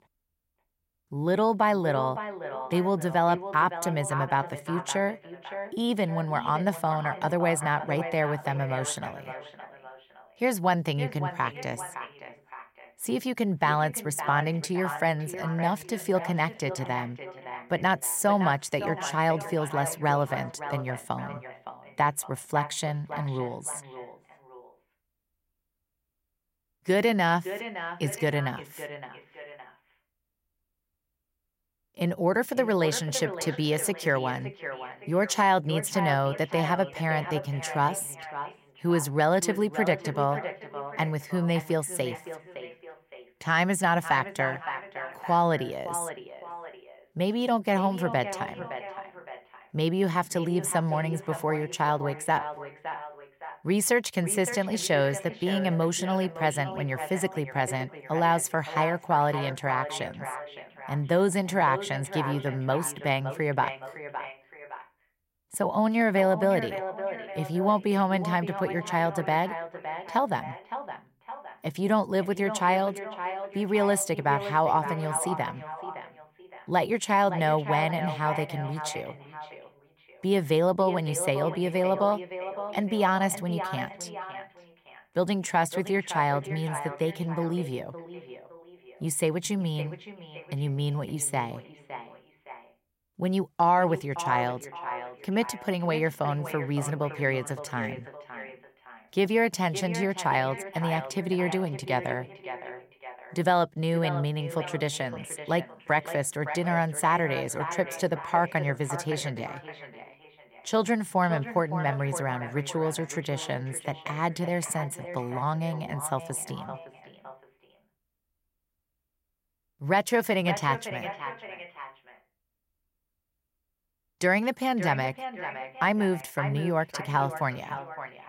Little by little, they will develop optimism about the future, even when we're on the phone or otherwise not right there with them emotionally. Here's one thing you can practice see if you can balance responding to your friends enough to feel connected to them, but not so much that your child feels less relevant than your phone. That's reflection and rules. Good enough is good enough. In order for the relationship to be a secure one, your child needs to know that they have a parent they can trust, who is relatively predictable, and with whom they feel safe. Time is not a factor, quality is. Maybe you don't get home for bedtime. Maybe you have to leave some mornings before your child wakes up. Research consistently shows that being emotionally present when you're physically present allows for higher quality interactions, and those interactions give you the most bang for your buck. So own your availability. If you won't be home in time to put your child to bed, tell them. If you don't live with your child, be realistic about how often you'll see them. Let your child know when and how they can reach you. Be available when you say you'll be available. And be honest when you can't. Building trust with your child means that they can believe you. You say what you mean, and you mean what you say. When you are with your child, commit to putting away your phone for reasonable periods of time. Give your attention to your child and the activity you're doing together. Develop new and meaningful traditions, like breakfast or dinner on Saturdays or trips to the park on your visitation day. Children form important memories around rituals or traditions that add to their sense of belonging and self esteem. Retrofitting attachment. During the pandemic, I moved from New York to California,